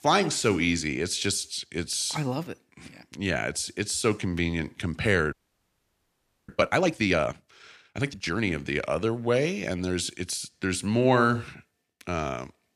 flying so easy it's just it's i love it yeah. yeah it's it's so convenient compared but i like the uh i like the journey of the other way and there's it's there's more uh it's,